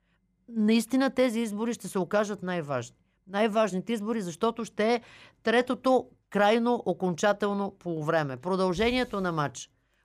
Наистина тези избори ще се окажат най-важни. Най-важните избори, защото ще е третото. Крайно, окончателно по време. Продължението на матч.